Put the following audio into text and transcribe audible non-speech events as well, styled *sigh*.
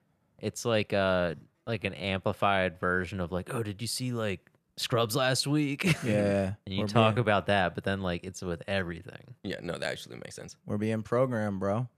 It's like uh like an amplified version of like, oh, did you see like scrubs last week? yeah, yeah. *laughs* And you We're talk be- about that, but then like it's with everything yeah, no, that actually makes sense. We're being programmed bro